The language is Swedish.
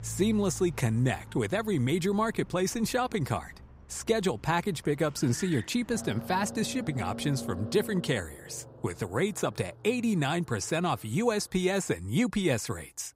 Seamlessly connect with every major marketplace and shopping cart. Schedule package pickups and see your cheapest and fastest shipping options from different carriers. With rates up to 89% off USPS and UPS rates.